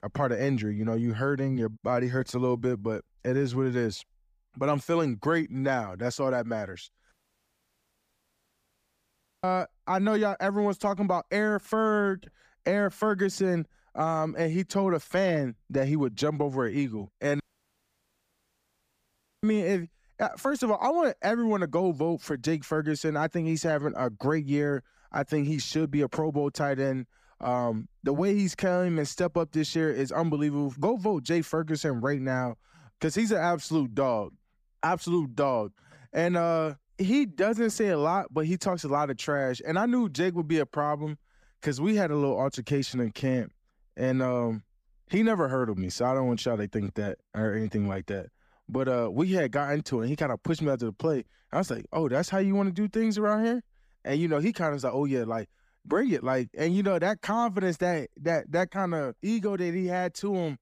a part of injury. You know, you're hurting, your body hurts a little bit, but it is what it is. But I'm feeling great now. That's all that matters. Uh, I know y'all, everyone's talking about Air Ferg, Air Ferguson. Um, and he told a fan that he would jump over an eagle, and mean, I mean, if first of all, I want everyone to go vote for Jake Ferguson. I think he's having a great year. I think he should be a Pro Bowl tight end. Um, the way he's coming and step up this year is unbelievable. Go vote, Jake Ferguson, right now, because he's an absolute dog, absolute dog. And uh he doesn't say a lot, but he talks a lot of trash. And I knew Jake would be a problem because we had a little altercation in camp, and. um he never heard of me, so I don't want y'all to think that or anything like that. But uh, we had gotten to it. and He kind of pushed me out to the plate. I was like, "Oh, that's how you want to do things around here." And you know, he kind of like, "Oh yeah, like bring it." Like, and you know, that confidence, that that that kind of ego that he had to him,